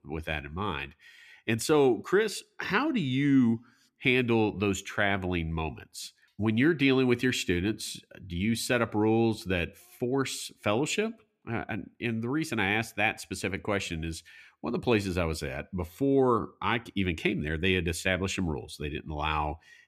with that in mind. And so, Chris, how do you handle those traveling moments? When you're dealing with your students, do you set up rules that force fellowship? Uh, and, and the reason i asked that specific question is one of the places i was at before i even came there they had established some rules they didn't allow